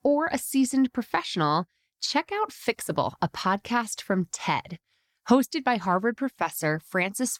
or a seasoned professional, check out Fixable, a podcast from TED. Hosted by Harvard professor Frances